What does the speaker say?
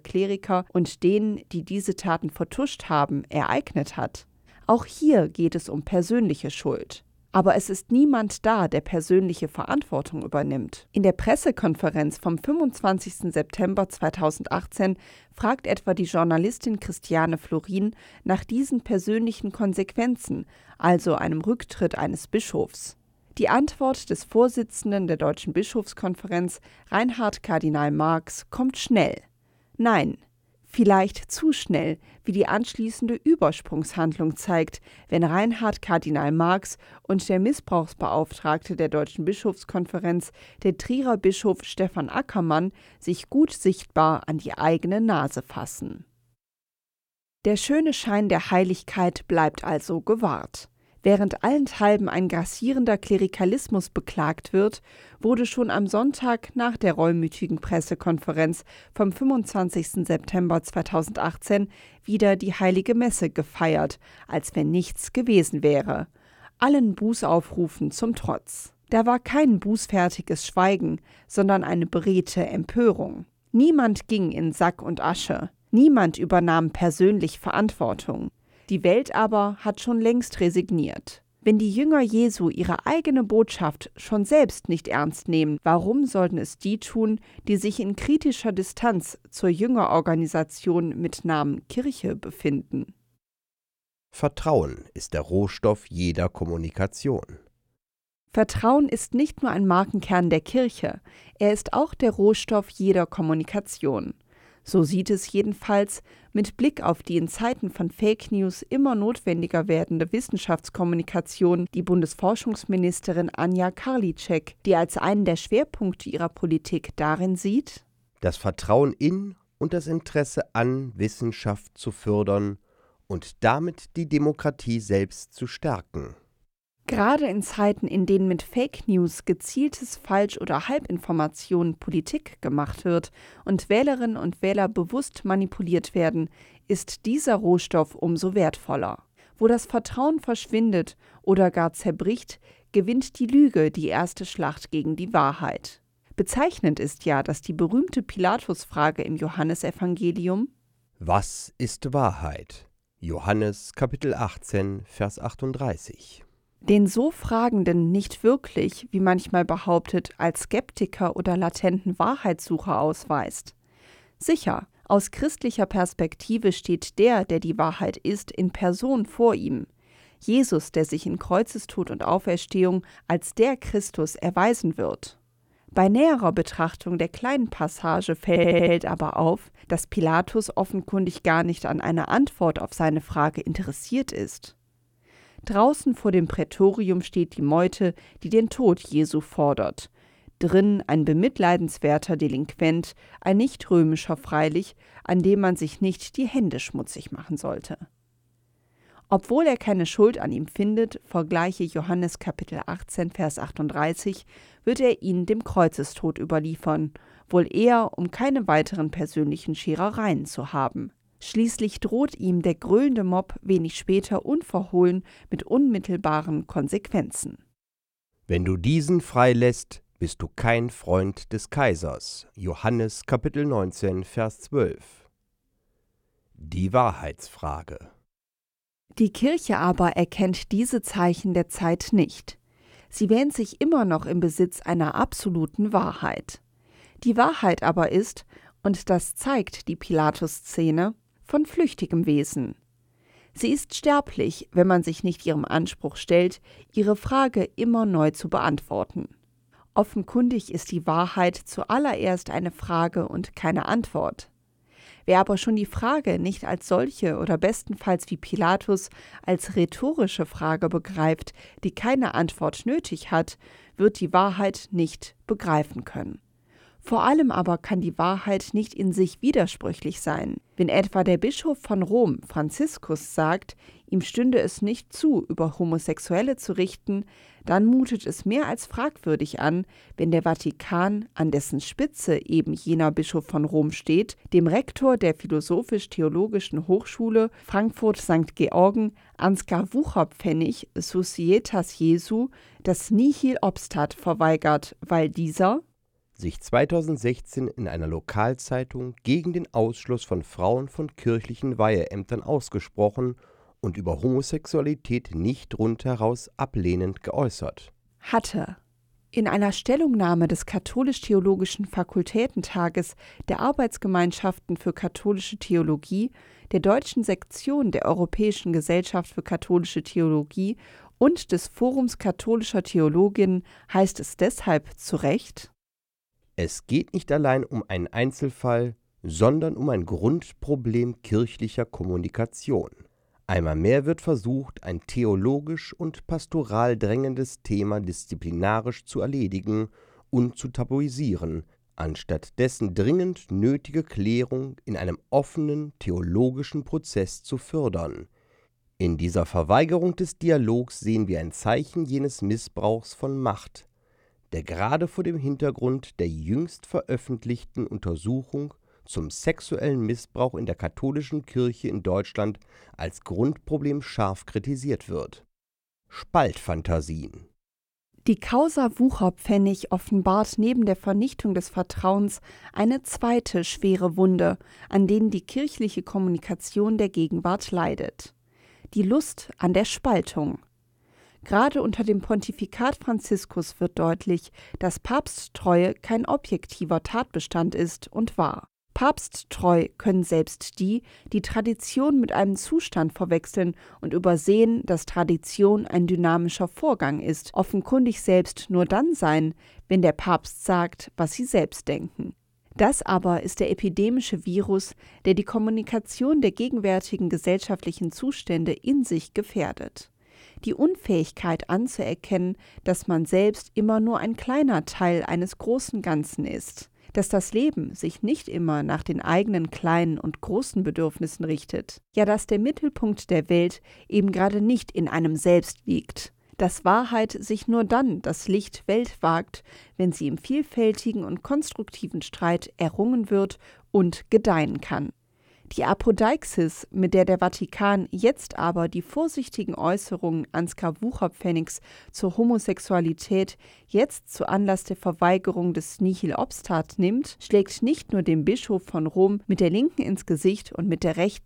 Kleriker und denen, die diese Taten vertuscht haben, ereignet hat. Auch hier geht es um persönliche Schuld. Aber es ist niemand da, der persönliche Verantwortung übernimmt. In der Pressekonferenz vom 25. September 2018 fragt etwa die Journalistin Christiane Florin nach diesen persönlichen Konsequenzen, also einem Rücktritt eines Bischofs. Die Antwort des Vorsitzenden der deutschen Bischofskonferenz Reinhard Kardinal Marx kommt schnell. Nein. Vielleicht zu schnell, wie die anschließende Übersprungshandlung zeigt, wenn Reinhard Kardinal Marx und der Missbrauchsbeauftragte der Deutschen Bischofskonferenz, der Trierer Bischof Stefan Ackermann, sich gut sichtbar an die eigene Nase fassen. Der schöne Schein der Heiligkeit bleibt also gewahrt. Während allenthalben ein grassierender Klerikalismus beklagt wird, wurde schon am Sonntag nach der rollmütigen Pressekonferenz vom 25. September 2018 wieder die heilige Messe gefeiert, als wenn nichts gewesen wäre, allen Bußaufrufen zum Trotz. Da war kein bußfertiges Schweigen, sondern eine breite Empörung. Niemand ging in Sack und Asche, niemand übernahm persönlich Verantwortung. Die Welt aber hat schon längst resigniert. Wenn die Jünger Jesu ihre eigene Botschaft schon selbst nicht ernst nehmen, warum sollten es die tun, die sich in kritischer Distanz zur Jüngerorganisation mit Namen Kirche befinden? Vertrauen ist der Rohstoff jeder Kommunikation. Vertrauen ist nicht nur ein Markenkern der Kirche, er ist auch der Rohstoff jeder Kommunikation. So sieht es jedenfalls mit Blick auf die in Zeiten von Fake News immer notwendiger werdende Wissenschaftskommunikation die Bundesforschungsministerin Anja Karliczek, die als einen der Schwerpunkte ihrer Politik darin sieht, das Vertrauen in und das Interesse an Wissenschaft zu fördern und damit die Demokratie selbst zu stärken. Gerade in Zeiten, in denen mit Fake News gezieltes Falsch- oder Halbinformation Politik gemacht wird und Wählerinnen und Wähler bewusst manipuliert werden, ist dieser Rohstoff umso wertvoller. Wo das Vertrauen verschwindet oder gar zerbricht, gewinnt die Lüge die erste Schlacht gegen die Wahrheit. Bezeichnend ist ja, dass die berühmte Pilatusfrage im Johannesevangelium: Was ist Wahrheit? Johannes Kapitel 18, Vers 38. Den so Fragenden nicht wirklich, wie manchmal behauptet, als Skeptiker oder latenten Wahrheitssucher ausweist. Sicher, aus christlicher Perspektive steht der, der die Wahrheit ist, in Person vor ihm. Jesus, der sich in Kreuzestod und Auferstehung als der Christus erweisen wird. Bei näherer Betrachtung der kleinen Passage fällt aber auf, dass Pilatus offenkundig gar nicht an einer Antwort auf seine Frage interessiert ist. Draußen vor dem Prätorium steht die Meute, die den Tod Jesu fordert. Drinnen ein bemitleidenswerter Delinquent, ein nicht-römischer, freilich, an dem man sich nicht die Hände schmutzig machen sollte. Obwohl er keine Schuld an ihm findet, vergleiche Johannes Kapitel 18, Vers 38, wird er ihn dem Kreuzestod überliefern, wohl eher, um keine weiteren persönlichen Scherereien zu haben. Schließlich droht ihm der gröhlende Mob wenig später unverhohlen mit unmittelbaren Konsequenzen. Wenn du diesen freilässt, bist du kein Freund des Kaisers. Johannes Kapitel 19, Vers 12 Die Wahrheitsfrage Die Kirche aber erkennt diese Zeichen der Zeit nicht. Sie wähnt sich immer noch im Besitz einer absoluten Wahrheit. Die Wahrheit aber ist, und das zeigt die Pilatus-Szene, von flüchtigem Wesen. Sie ist sterblich, wenn man sich nicht ihrem Anspruch stellt, ihre Frage immer neu zu beantworten. Offenkundig ist die Wahrheit zuallererst eine Frage und keine Antwort. Wer aber schon die Frage nicht als solche oder bestenfalls wie Pilatus als rhetorische Frage begreift, die keine Antwort nötig hat, wird die Wahrheit nicht begreifen können. Vor allem aber kann die Wahrheit nicht in sich widersprüchlich sein. Wenn etwa der Bischof von Rom, Franziskus, sagt, ihm stünde es nicht zu, über Homosexuelle zu richten, dann mutet es mehr als fragwürdig an, wenn der Vatikan, an dessen Spitze eben jener Bischof von Rom steht, dem Rektor der Philosophisch-Theologischen Hochschule Frankfurt St. Georgen, Ansgar Wucherpfennig, Societas Jesu, das Nihil Obstat verweigert, weil dieser sich 2016 in einer Lokalzeitung gegen den Ausschluss von Frauen von kirchlichen Weiheämtern ausgesprochen und über Homosexualität nicht rundheraus ablehnend geäußert. Hatte. In einer Stellungnahme des Katholisch-Theologischen Fakultätentages, der Arbeitsgemeinschaften für Katholische Theologie, der Deutschen Sektion der Europäischen Gesellschaft für Katholische Theologie und des Forums Katholischer Theologinnen heißt es deshalb zu Recht. Es geht nicht allein um einen Einzelfall, sondern um ein Grundproblem kirchlicher Kommunikation. Einmal mehr wird versucht, ein theologisch und pastoral drängendes Thema disziplinarisch zu erledigen und zu tabuisieren, anstatt dessen dringend nötige Klärung in einem offenen theologischen Prozess zu fördern. In dieser Verweigerung des Dialogs sehen wir ein Zeichen jenes Missbrauchs von Macht. Der gerade vor dem Hintergrund der jüngst veröffentlichten Untersuchung zum sexuellen Missbrauch in der katholischen Kirche in Deutschland als Grundproblem scharf kritisiert wird. Spaltfantasien. Die Causa Wucherpfennig offenbart neben der Vernichtung des Vertrauens eine zweite schwere Wunde, an denen die kirchliche Kommunikation der Gegenwart leidet: die Lust an der Spaltung. Gerade unter dem Pontifikat Franziskus wird deutlich, dass Papsttreue kein objektiver Tatbestand ist und war. Papsttreu können selbst die, die Tradition mit einem Zustand verwechseln und übersehen, dass Tradition ein dynamischer Vorgang ist, offenkundig selbst nur dann sein, wenn der Papst sagt, was sie selbst denken. Das aber ist der epidemische Virus, der die Kommunikation der gegenwärtigen gesellschaftlichen Zustände in sich gefährdet. Die Unfähigkeit anzuerkennen, dass man selbst immer nur ein kleiner Teil eines großen Ganzen ist, dass das Leben sich nicht immer nach den eigenen kleinen und großen Bedürfnissen richtet, ja dass der Mittelpunkt der Welt eben gerade nicht in einem selbst liegt, dass Wahrheit sich nur dann das Licht Welt wagt, wenn sie im vielfältigen und konstruktiven Streit errungen wird und gedeihen kann. Die Apodeixis, mit der der Vatikan jetzt aber die vorsichtigen Äußerungen ans pfennigs zur Homosexualität jetzt zu Anlass der Verweigerung des Nihil Obstat nimmt, schlägt nicht nur dem Bischof von Rom mit der Linken ins Gesicht und mit der